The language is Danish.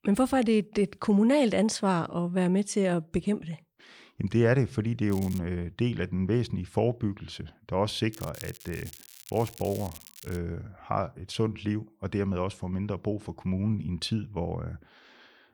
Men hvorfor er det et, et kommunalt ansvar at være med til at bekæmpe det? Jamen det er det, fordi det er jo en øh, del af den væsentlige forebyggelse, der også sikrer, at øh, vores borgere øh, har et sundt liv, og dermed også får mindre brug for kommunen i en tid, hvor